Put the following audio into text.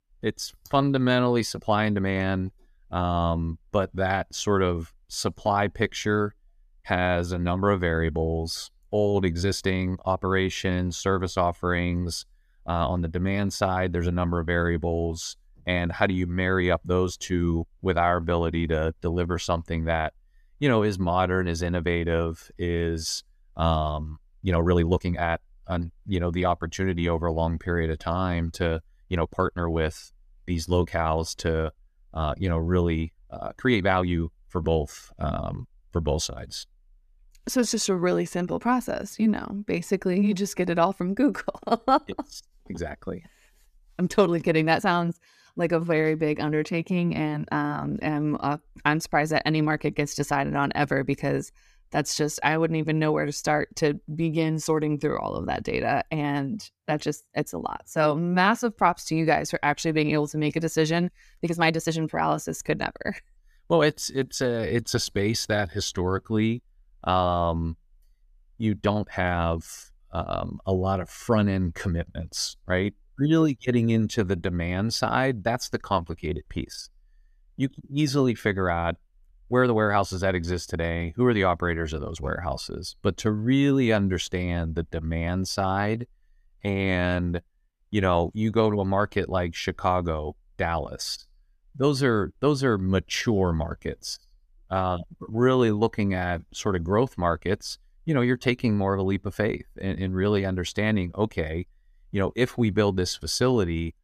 it's fundamentally supply and demand, um, but that sort of supply picture has a number of variables old existing operations service offerings uh, on the demand side there's a number of variables and how do you marry up those two with our ability to deliver something that you know is modern is innovative is um, you know really looking at uh, you know the opportunity over a long period of time to you know partner with these locales to uh, you know really uh, create value for both um, for both sides so it's just a really simple process, you know. Basically, you just get it all from Google. exactly. I'm totally kidding. That sounds like a very big undertaking, and um, and, uh, I'm surprised that any market gets decided on ever because that's just I wouldn't even know where to start to begin sorting through all of that data, and that just it's a lot. So massive props to you guys for actually being able to make a decision because my decision paralysis could never. Well, it's it's a it's a space that historically um you don't have um, a lot of front end commitments right really getting into the demand side that's the complicated piece you can easily figure out where are the warehouses that exist today who are the operators of those warehouses but to really understand the demand side and you know you go to a market like Chicago Dallas those are those are mature markets uh, really looking at sort of growth markets, you know, you're taking more of a leap of faith and in, in really understanding okay, you know, if we build this facility,